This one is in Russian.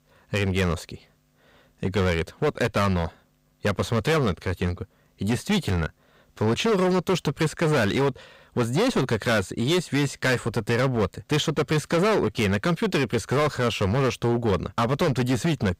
рентгеновский, и говорит, вот это оно. Я посмотрел на эту картинку, и действительно, получил ровно то, что предсказали. И вот, вот здесь вот как раз и есть весь кайф вот этой работы. Ты что-то предсказал, окей, на компьютере предсказал, хорошо, можешь что угодно. А потом ты действительно